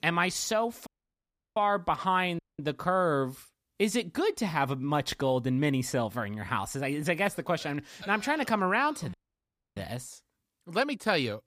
Am I so far behind the curve? Is it good to have a much gold and many silver in your house? Is, I, is I guess, the question. I'm, and I'm trying to come around to this. Let me tell you.